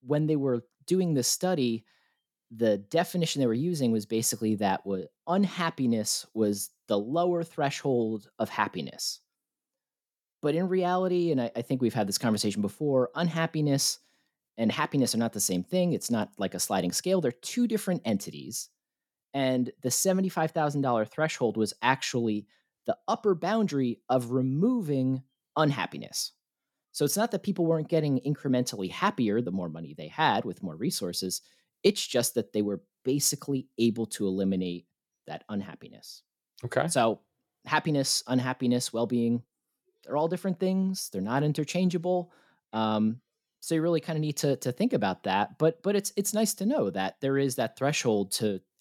when they were doing this study. The definition they were using was basically that unhappiness was the lower threshold of happiness. But in reality, and I think we've had this conversation before, unhappiness and happiness are not the same thing. It's not like a sliding scale, they're two different entities. And the $75,000 threshold was actually the upper boundary of removing unhappiness. So it's not that people weren't getting incrementally happier the more money they had with more resources it's just that they were basically able to eliminate that unhappiness okay so happiness unhappiness well-being they're all different things they're not interchangeable um so you really kind of need to to think about that but but it's it's nice to know that there is that threshold to